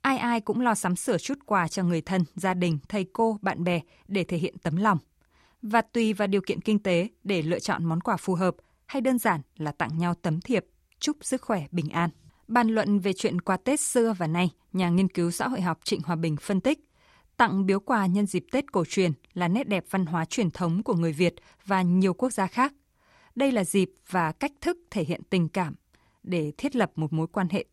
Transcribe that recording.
ai ai cũng lo sắm sửa chút quà cho người thân, gia đình, thầy cô, bạn bè để thể hiện tấm lòng. Và tùy vào điều kiện kinh tế để lựa chọn món quà phù hợp hay đơn giản là tặng nhau tấm thiệp chúc sức khỏe bình an bàn luận về chuyện quà tết xưa và nay nhà nghiên cứu xã hội học trịnh hòa bình phân tích tặng biếu quà nhân dịp tết cổ truyền là nét đẹp văn hóa truyền thống của người việt và nhiều quốc gia khác đây là dịp và cách thức thể hiện tình cảm để thiết lập một mối quan hệ